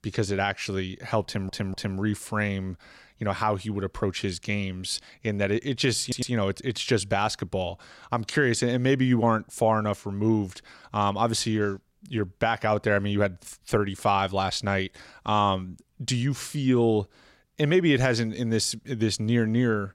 because it actually helped him reframe, you know, how he would approach his games in that it just you know it's just basketball. I'm curious, and maybe you weren't far enough removed. Um, obviously, you're you're back out there. I mean, you had 35 last night. Um, do you feel, and maybe it hasn't in, in this this near near